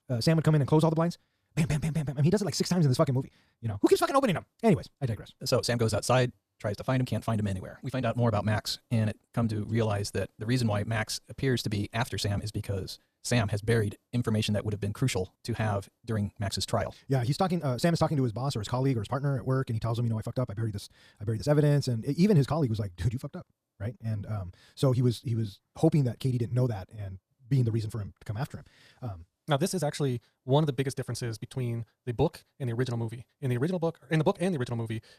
Sam would come in and close all the blinds. Bam bam bam bam bam. I mean he does it like 6 times in this fucking movie. You know, who keeps fucking opening them? Anyways, I digress. So, Sam goes outside, tries to find him, can't find him anywhere. We find out more about Max and it come to realize that the reason why Max appears to be after Sam is because Sam has buried information that would have been crucial to have during Max's trial, yeah, he's talking. Uh, Sam is talking to his boss or his colleague or his partner at work, and he tells him, "You know, I fucked up. I buried this, I buried this evidence." And it, even his colleague was like, "Dude, you fucked up, right?" And um, so he was he was hoping that Katie didn't know that and being the reason for him to come after him. Um, now, this is actually one of the biggest differences between the book. In the original movie. In the original book, in the book and the original movie,